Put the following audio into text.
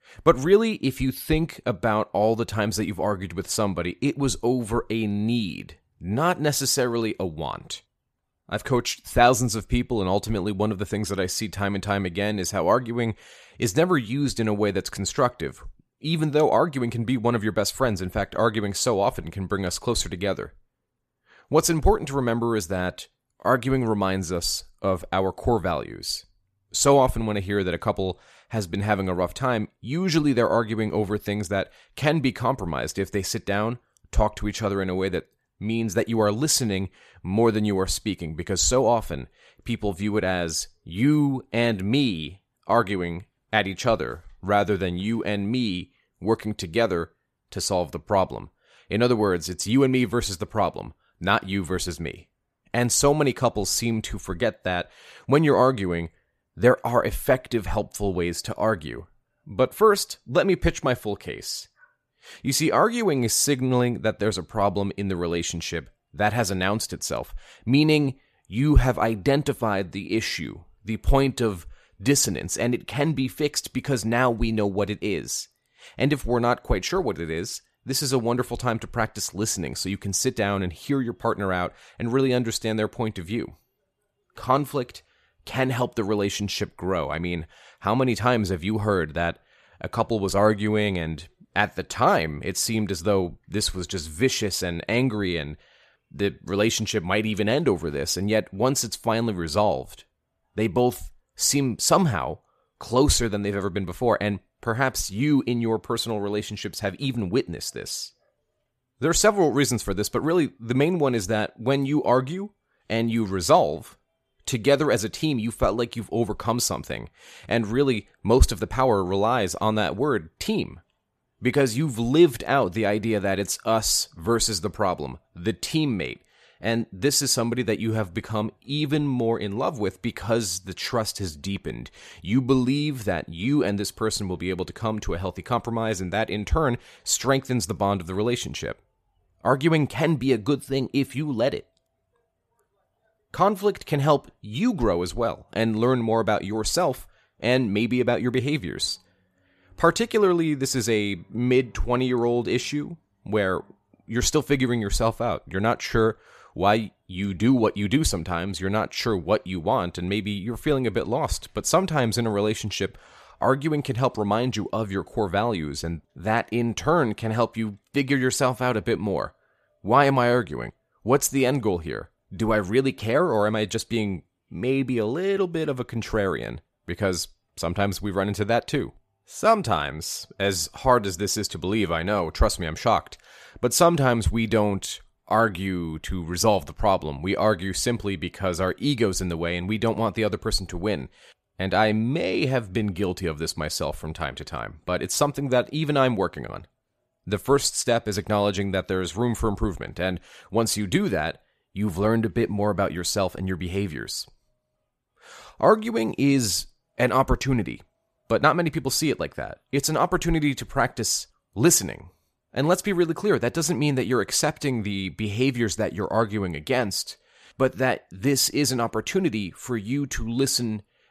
But really, if you think about all the times that you've argued with somebody, it was over a need, not necessarily a want. I've coached thousands of people, and ultimately, one of the things that I see time and time again is how arguing is never used in a way that's constructive, even though arguing can be one of your best friends. In fact, arguing so often can bring us closer together. What's important to remember is that arguing reminds us of our core values. So often, when I hear that a couple has been having a rough time, usually they're arguing over things that can be compromised if they sit down, talk to each other in a way that means that you are listening more than you are speaking. Because so often people view it as you and me arguing at each other rather than you and me working together to solve the problem. In other words, it's you and me versus the problem, not you versus me. And so many couples seem to forget that when you're arguing, there are effective, helpful ways to argue. But first, let me pitch my full case. You see, arguing is signaling that there's a problem in the relationship that has announced itself, meaning you have identified the issue, the point of dissonance, and it can be fixed because now we know what it is. And if we're not quite sure what it is, this is a wonderful time to practice listening so you can sit down and hear your partner out and really understand their point of view. Conflict. Can help the relationship grow. I mean, how many times have you heard that a couple was arguing, and at the time it seemed as though this was just vicious and angry, and the relationship might even end over this, and yet once it's finally resolved, they both seem somehow closer than they've ever been before, and perhaps you in your personal relationships have even witnessed this. There are several reasons for this, but really the main one is that when you argue and you resolve, Together as a team, you felt like you've overcome something. And really, most of the power relies on that word, team. Because you've lived out the idea that it's us versus the problem, the teammate. And this is somebody that you have become even more in love with because the trust has deepened. You believe that you and this person will be able to come to a healthy compromise, and that in turn strengthens the bond of the relationship. Arguing can be a good thing if you let it. Conflict can help you grow as well and learn more about yourself and maybe about your behaviors. Particularly, this is a mid 20 year old issue where you're still figuring yourself out. You're not sure why you do what you do sometimes. You're not sure what you want, and maybe you're feeling a bit lost. But sometimes in a relationship, arguing can help remind you of your core values, and that in turn can help you figure yourself out a bit more. Why am I arguing? What's the end goal here? Do I really care, or am I just being maybe a little bit of a contrarian? Because sometimes we run into that too. Sometimes, as hard as this is to believe, I know, trust me, I'm shocked, but sometimes we don't argue to resolve the problem. We argue simply because our ego's in the way and we don't want the other person to win. And I may have been guilty of this myself from time to time, but it's something that even I'm working on. The first step is acknowledging that there's room for improvement, and once you do that, You've learned a bit more about yourself and your behaviors. Arguing is an opportunity, but not many people see it like that. It's an opportunity to practice listening. And let's be really clear that doesn't mean that you're accepting the behaviors that you're arguing against, but that this is an opportunity for you to listen